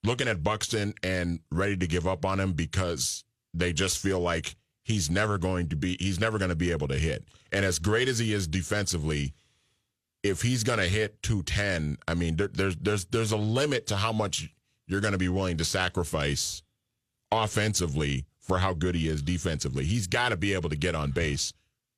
looking at Buxton and ready to give up on him because they just feel like he's never going to be he's never going to be able to hit. And as great as he is defensively, if he's going to hit two ten, I mean there, there's there's there's a limit to how much you're going to be willing to sacrifice offensively for how good he is defensively. He's got to be able to get on base.